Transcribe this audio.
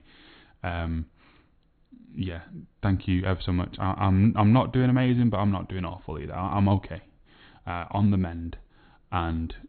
Um, yeah, thank you ever so much. I- I'm I'm not doing amazing, but I'm not doing awful either. I- I'm okay. Uh, on the mend. And